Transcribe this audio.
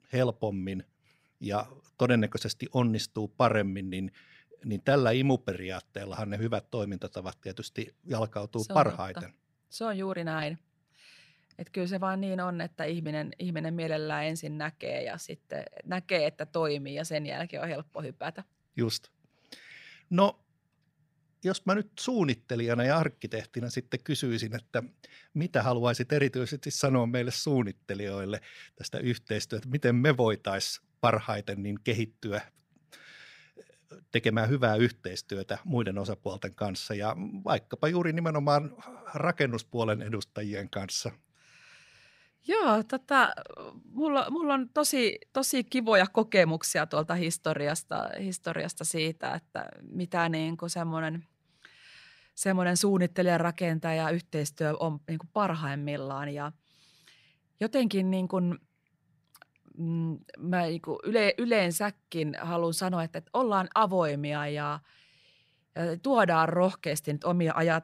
helpommin ja todennäköisesti onnistuu paremmin, niin niin tällä imuperiaatteellahan ne hyvät toimintatavat tietysti jalkautuu se parhaiten. Rutta. Se on juuri näin. Et kyllä se vaan niin on, että ihminen, ihminen, mielellään ensin näkee ja sitten näkee, että toimii ja sen jälkeen on helppo hypätä. Just. No, jos mä nyt suunnittelijana ja arkkitehtina sitten kysyisin, että mitä haluaisit erityisesti sanoa meille suunnittelijoille tästä yhteistyötä, että miten me voitaisiin parhaiten niin kehittyä tekemään hyvää yhteistyötä muiden osapuolten kanssa ja vaikkapa juuri nimenomaan rakennuspuolen edustajien kanssa. Joo, tota, mulla, mulla on tosi, tosi, kivoja kokemuksia tuolta historiasta, historiasta siitä, että mitä niin kuin semmoinen semmonen ja yhteistyö on niin parhaimmillaan. Ja jotenkin niin kuin, Mä yleensäkin haluan sanoa, että ollaan avoimia ja tuodaan rohkeasti nyt omia